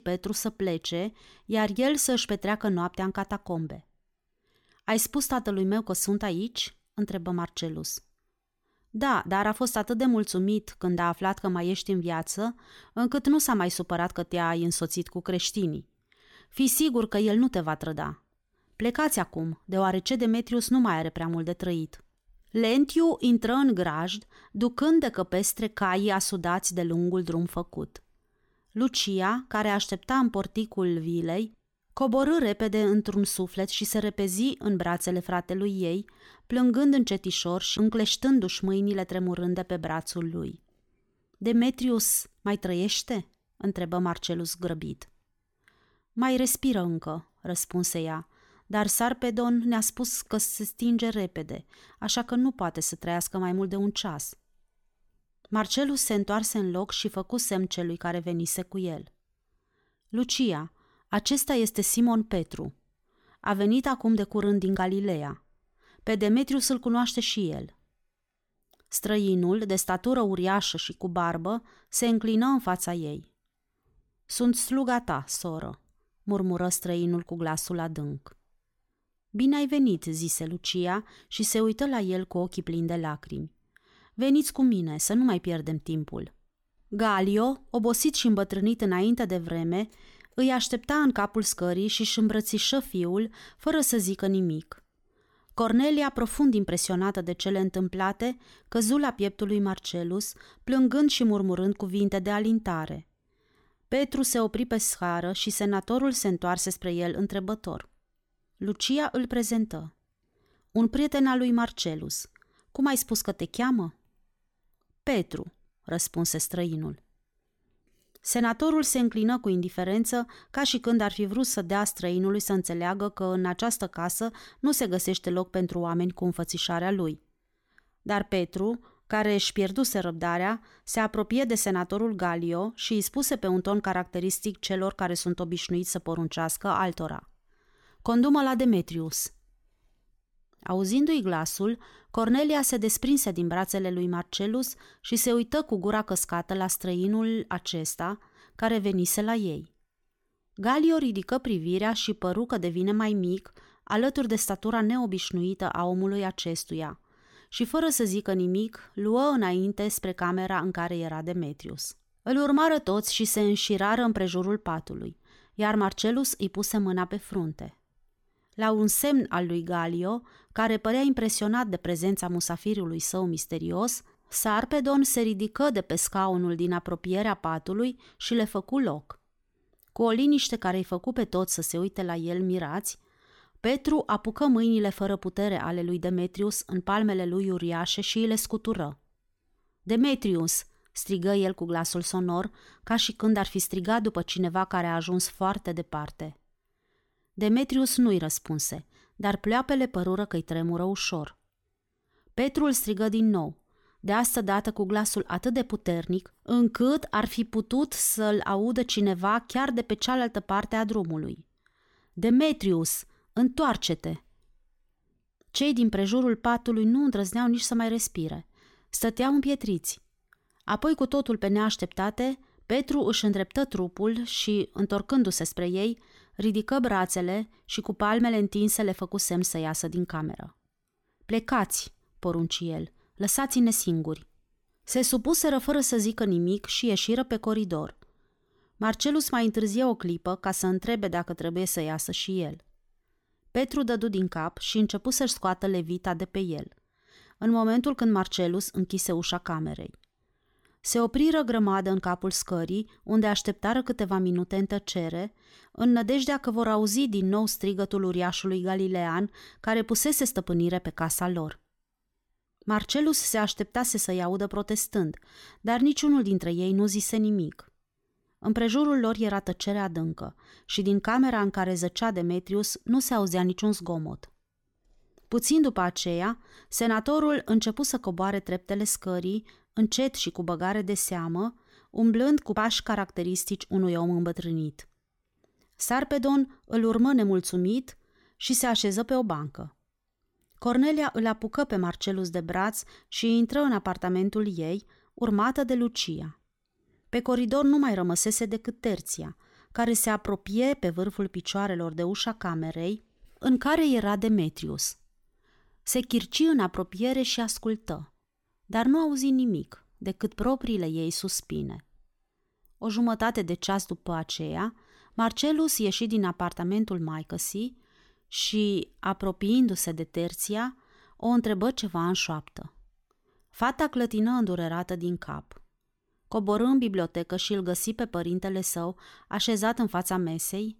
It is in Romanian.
Petru să plece, iar el să își petreacă noaptea în catacombe. Ai spus tatălui meu că sunt aici?" întrebă Marcelus. Da, dar a fost atât de mulțumit când a aflat că mai ești în viață, încât nu s-a mai supărat că te-ai însoțit cu creștinii. Fi sigur că el nu te va trăda. Plecați acum, deoarece Demetrius nu mai are prea mult de trăit. Lentiu intră în grajd, ducând de căpestre caii asudați de lungul drum făcut. Lucia, care aștepta în porticul vilei, Coborâ repede într-un suflet și se repezi în brațele fratelui ei, plângând încetișor și încleștându-și mâinile tremurând de pe brațul lui. Demetrius mai trăiește?" întrebă Marcelus grăbit. Mai respiră încă," răspunse ea, dar Sarpedon ne-a spus că se stinge repede, așa că nu poate să trăiască mai mult de un ceas." Marcelus se întoarse în loc și făcu semn celui care venise cu el. Lucia," Acesta este Simon Petru. A venit acum de curând din Galileea. Pe Demetriu îl l cunoaște și el. Străinul, de statură uriașă și cu barbă, se înclină în fața ei. Sunt sluga ta, soră, murmură străinul cu glasul adânc. Bine ai venit, zise Lucia și se uită la el cu ochii plini de lacrimi. Veniți cu mine, să nu mai pierdem timpul. Galio, obosit și îmbătrânit înainte de vreme, îi aștepta în capul scării și își îmbrățișă fiul fără să zică nimic. Cornelia, profund impresionată de cele întâmplate, căzu la pieptul lui Marcelus, plângând și murmurând cuvinte de alintare. Petru se opri pe scară și senatorul se întoarse spre el întrebător. Lucia îl prezentă. Un prieten al lui Marcelus. Cum ai spus că te cheamă? Petru, răspunse străinul. Senatorul se înclină cu indiferență ca și când ar fi vrut să dea străinului să înțeleagă că în această casă nu se găsește loc pentru oameni cu înfățișarea lui. Dar Petru, care își pierduse răbdarea, se apropie de senatorul Galio și îi spuse pe un ton caracteristic celor care sunt obișnuiți să poruncească altora. Condumă la Demetrius!" Auzindu-i glasul, Cornelia se desprinse din brațele lui Marcelus și se uită cu gura căscată la străinul acesta care venise la ei. Galio ridică privirea și păru că devine mai mic alături de statura neobișnuită a omului acestuia și, fără să zică nimic, luă înainte spre camera în care era Demetrius. Îl urmară toți și se înșirară în împrejurul patului, iar Marcelus îi puse mâna pe frunte la un semn al lui Galio, care părea impresionat de prezența musafirului său misterios, Sarpedon se ridică de pe scaunul din apropierea patului și le făcu loc. Cu o liniște care îi făcu pe toți să se uite la el mirați, Petru apucă mâinile fără putere ale lui Demetrius în palmele lui uriașe și îi le scutură. Demetrius!" strigă el cu glasul sonor, ca și când ar fi strigat după cineva care a ajuns foarte departe. Demetrius nu-i răspunse, dar pleoapele părură că-i tremură ușor. Petru îl strigă din nou, de asta dată cu glasul atât de puternic, încât ar fi putut să-l audă cineva chiar de pe cealaltă parte a drumului. Demetrius, întoarce-te! Cei din prejurul patului nu îndrăzneau nici să mai respire. Stăteau în pietriți. Apoi, cu totul pe neașteptate, Petru își îndreptă trupul și, întorcându-se spre ei, ridică brațele și cu palmele întinse le făcu semn să iasă din cameră. Plecați, porunci el, lăsați-ne singuri. Se supuseră fără să zică nimic și ieșiră pe coridor. Marcelus mai întârzie o clipă ca să întrebe dacă trebuie să iasă și el. Petru dădu din cap și începu să-și scoată levita de pe el, în momentul când Marcelus închise ușa camerei. Se opriră grămadă în capul scării, unde așteptară câteva minute în tăcere, în nădejdea că vor auzi din nou strigătul uriașului Galilean, care pusese stăpânire pe casa lor. Marcelus se așteptase să-i audă protestând, dar niciunul dintre ei nu zise nimic. În Împrejurul lor era tăcerea adâncă și din camera în care zăcea Demetrius nu se auzea niciun zgomot. Puțin după aceea, senatorul început să coboare treptele scării, încet și cu băgare de seamă, umblând cu pași caracteristici unui om îmbătrânit. Sarpedon îl urmă nemulțumit și se așeză pe o bancă. Cornelia îl apucă pe Marcelus de braț și intră în apartamentul ei, urmată de Lucia. Pe coridor nu mai rămăsese decât terția, care se apropie pe vârful picioarelor de ușa camerei, în care era Demetrius. Se chirci în apropiere și ascultă, dar nu auzi nimic decât propriile ei suspine. O jumătate de ceas după aceea, Marcelus ieși din apartamentul maicăsi și, apropiindu-se de terția, o întrebă ceva în șoaptă. Fata clătină îndurerată din cap. Coborâ în bibliotecă și îl găsi pe părintele său așezat în fața mesei,